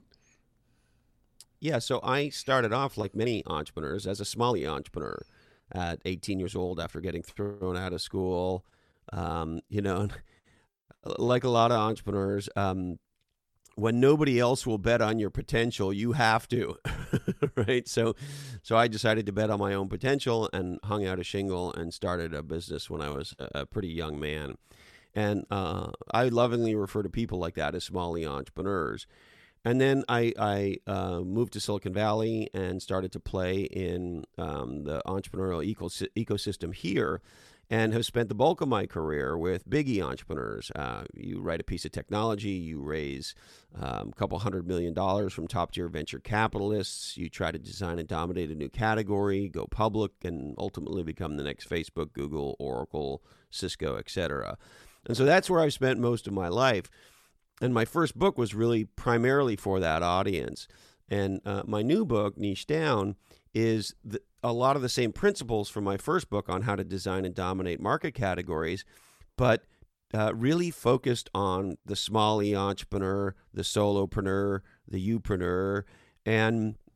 Yeah. So, I started off, like many entrepreneurs, as a small e entrepreneur at 18 years old after getting thrown out of school. Um, you know like a lot of entrepreneurs um, when nobody else will bet on your potential you have to right so so i decided to bet on my own potential and hung out a shingle and started a business when i was a pretty young man and uh, i lovingly refer to people like that as smallly entrepreneurs and then I, I uh, moved to Silicon Valley and started to play in um, the entrepreneurial ecos- ecosystem here and have spent the bulk of my career with biggie entrepreneurs. Uh, you write a piece of technology, you raise um, a couple hundred million dollars from top tier venture capitalists, you try to design and dominate a new category, go public, and ultimately become the next Facebook, Google, Oracle, Cisco, etc. And so that's where I've spent most of my life. And my first book was really primarily for that audience. And uh, my new book, Niche Down, is the, a lot of the same principles from my first book on how to design and dominate market categories, but uh, really focused on the small e entrepreneur, the solopreneur, the youpreneur. And